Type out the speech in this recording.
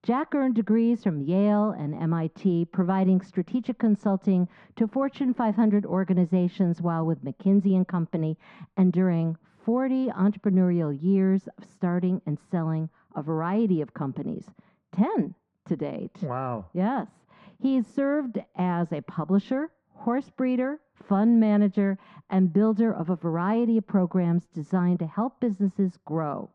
Jack earned degrees from Yale and MIT, providing strategic consulting to Fortune 500 organizations while with McKinsey and Company, and during 40 entrepreneurial years of starting and selling a variety of companies, 10 to date. Wow. Yes. He's served as a publisher, horse breeder, fund manager, and builder of a variety of programs designed to help businesses grow.